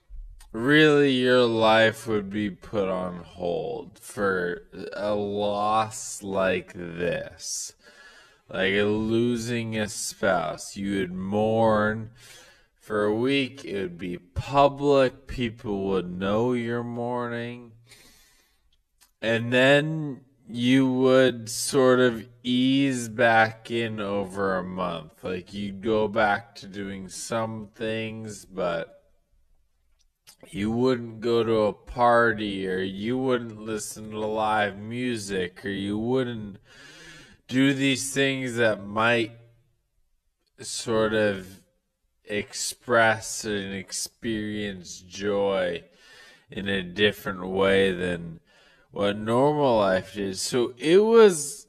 really your life would be put on hold for a loss like this, like losing a spouse. You would mourn for a week, it would be public, people would know your mourning, and then you would sort of ease back in over a month. Like you'd go back to doing some things, but you wouldn't go to a party or you wouldn't listen to live music or you wouldn't do these things that might sort of express and experience joy in a different way than what normal life is. so it was